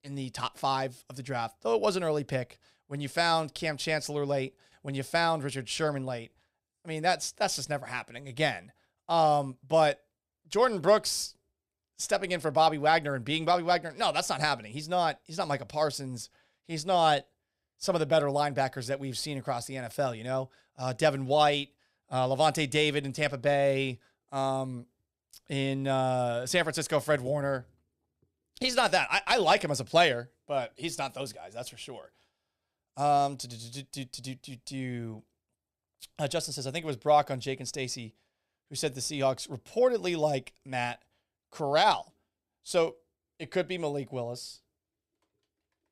in the top five of the draft, though it was an early pick. When you found Cam Chancellor late, when you found Richard Sherman late, I mean that's that's just never happening again. Um, but Jordan Brooks stepping in for Bobby Wagner and being Bobby Wagner, no, that's not happening. He's not. He's not Micah Parsons. He's not some of the better linebackers that we've seen across the NFL. You know, uh, Devin White, uh, Levante David in Tampa Bay, um, in uh, San Francisco, Fred Warner. He's not that. I, I like him as a player, but he's not those guys. That's for sure. Um, to to to Justin says, I think it was Brock on Jake and Stacey who said the Seahawks reportedly like Matt Corral, so it could be Malik Willis.